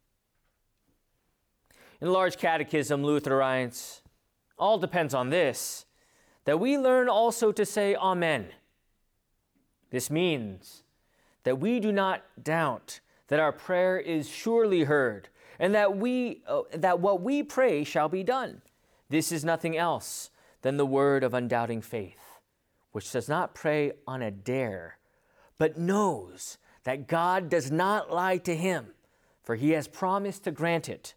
In a large catechism, Luther writes, all depends on this. That we learn also to say Amen. This means that we do not doubt that our prayer is surely heard, and that, we, uh, that what we pray shall be done. This is nothing else than the word of undoubting faith, which does not pray on a dare, but knows that God does not lie to him, for he has promised to grant it.